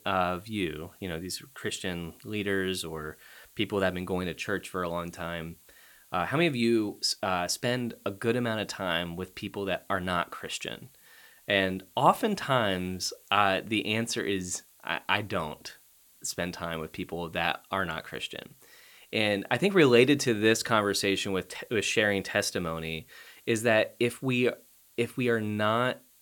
of you you know these christian leaders or people that have been going to church for a long time uh, how many of you uh, spend a good amount of time with people that are not christian and oftentimes uh, the answer is I don't spend time with people that are not Christian. And I think related to this conversation with t- with sharing testimony is that if we if we are not